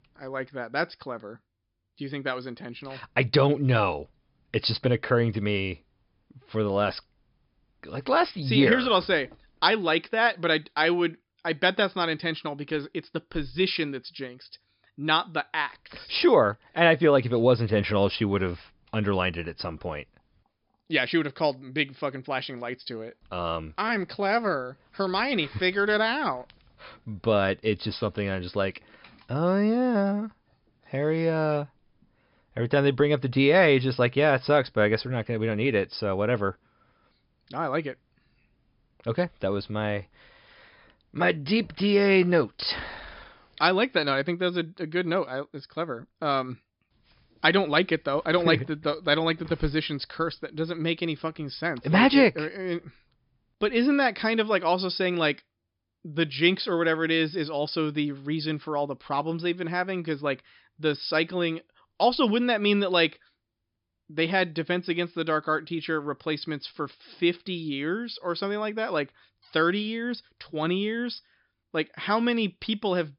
I like that. That's clever. Do you think that was intentional? I don't know. It's just been occurring to me for the last like last See, year. See, here's what I'll say. I like that, but I I would I bet that's not intentional because it's the position that's jinxed, not the acts. Sure. And I feel like if it was intentional, she would have underlined it at some point. Yeah, she would have called big fucking flashing lights to it. Um I'm clever. Hermione figured it out. But it's just something I'm just like, oh yeah, Harry. Uh, every time they bring up the DA, it's just like, yeah, it sucks. But I guess we're not gonna, we don't need it, so whatever. Oh, I like it. Okay, that was my my deep DA note. I like that note. I think that's a, a good note. I, it's clever. Um I don't like it though. I don't like the, the. I don't like that the position's cursed. That doesn't make any fucking sense. Magic. I, I, I mean, but isn't that kind of like also saying like. The jinx or whatever it is is also the reason for all the problems they've been having because, like, the cycling. Also, wouldn't that mean that, like, they had defense against the dark art teacher replacements for 50 years or something like that? Like, 30 years, 20 years? Like, how many people have